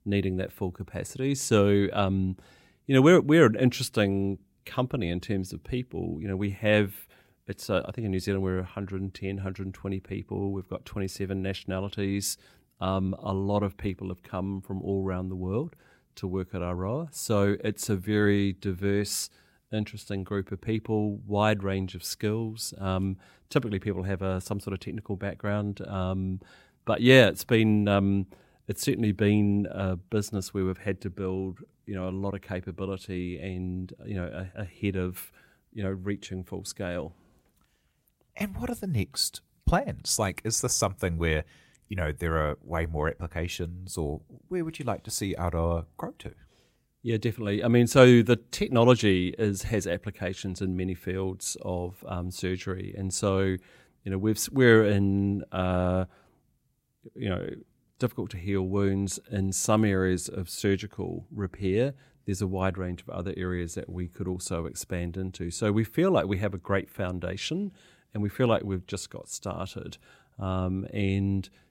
needing that full capacity. So um, you know we're we're an interesting company in terms of people. You know we have it's a, I think in New Zealand we're 110 120 people. We've got 27 nationalities. Um, a lot of people have come from all around the world to Work at Aroa, so it's a very diverse, interesting group of people, wide range of skills. Um, typically, people have a, some sort of technical background, um, but yeah, it's been um, it's certainly been a business where we've had to build you know a lot of capability and you know ahead of you know reaching full scale. And what are the next plans? Like, is this something where? You know, there are way more applications, or where would you like to see our grow to? Yeah, definitely. I mean, so the technology is has applications in many fields of um, surgery, and so you know we've, we're in uh, you know difficult to heal wounds in some areas of surgical repair. There's a wide range of other areas that we could also expand into. So we feel like we have a great foundation, and we feel like we've just got started, um, and